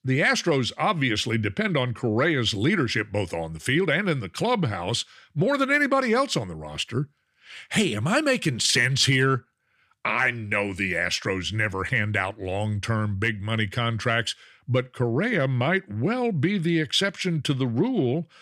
the Astros obviously depend on Correa's leadership both on the field and in the clubhouse more than anybody else on the roster. Hey, am I making sense here? I know the Astros never hand out long term big money contracts, but Correa might well be the exception to the rule.